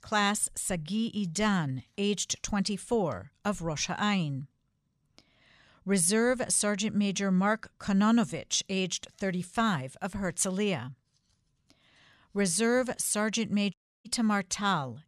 Class Sagi Idan, aged 24, of Rosh A'ayn. Reserve Sergeant Major Mark Kononovich, aged 35, of Herzliya. Reserve Sergeant Major Itamar Tal,